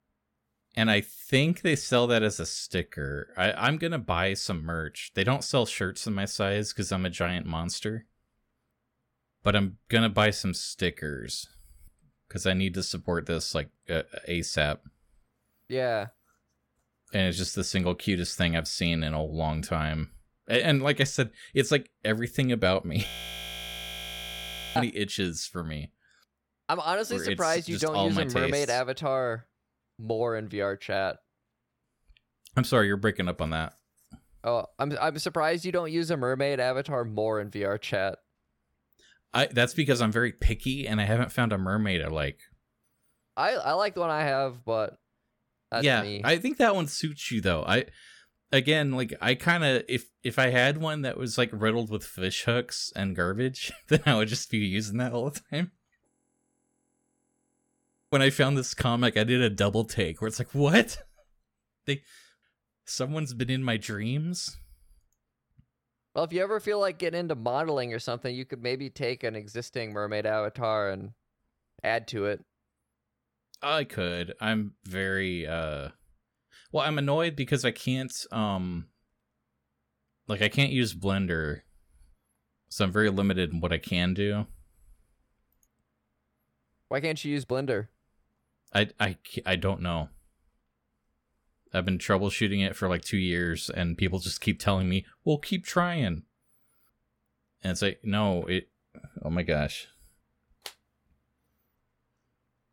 and I think they sell that as a sticker. I, I'm gonna buy some merch. They don't sell shirts in my size because I'm a giant monster. But I'm gonna buy some stickers because I need to support this like uh, ASAP. Yeah. And it's just the single cutest thing I've seen in a long time. And, and like I said, it's like everything about me. many itches for me. I'm honestly Where surprised you don't use my a taste. mermaid avatar more in VR chat I'm sorry you're breaking up on that oh'm I'm, I'm surprised you don't use a mermaid avatar more in VR chat I that's because I'm very picky and I haven't found a mermaid I like i I like the one I have but that's yeah me. I think that one suits you though I again like I kind of if if I had one that was like riddled with fish hooks and garbage then I would just be using that all the time when I found this comic, I did a double take where it's like, "What? they someone's been in my dreams?" Well, if you ever feel like getting into modeling or something, you could maybe take an existing mermaid avatar and add to it. I could. I'm very uh Well, I'm annoyed because I can't um like I can't use Blender. So I'm very limited in what I can do. Why can't you use Blender? I, I, I don't know. I've been troubleshooting it for like two years, and people just keep telling me, well, keep trying." And say, like, "No, it." Oh my gosh.